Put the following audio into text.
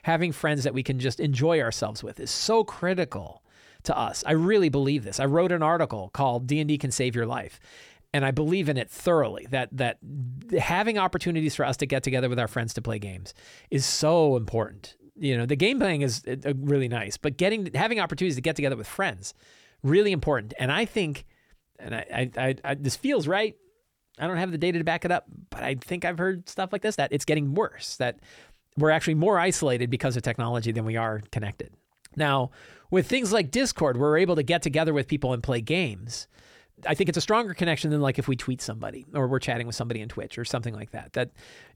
having friends that we can just enjoy ourselves with is so critical to us i really believe this i wrote an article called d&d can save your life and i believe in it thoroughly that, that having opportunities for us to get together with our friends to play games is so important you know the game playing is really nice but getting having opportunities to get together with friends really important and i think and I, I, I this feels right i don't have the data to back it up but i think i've heard stuff like this that it's getting worse that we're actually more isolated because of technology than we are connected now with things like discord we're able to get together with people and play games I think it's a stronger connection than like if we tweet somebody or we're chatting with somebody in Twitch or something like that. That